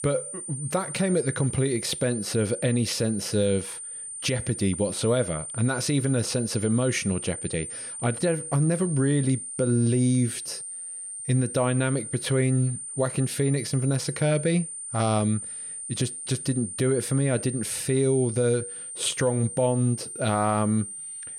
but that came at the complete expense of any sense of jeopardy whatsoever and that's even a sense of emotional jeopardy i dev- i never really believed in the dynamic between Joaquin Phoenix and Vanessa Kirby um, it just just didn't do it for me i didn't feel the strong bond um,